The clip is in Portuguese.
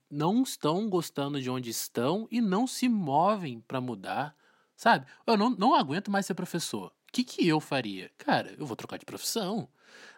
não estão gostando de onde estão e não se movem pra mudar sabe eu não, não aguento mais ser professor que que eu faria cara eu vou trocar de profissão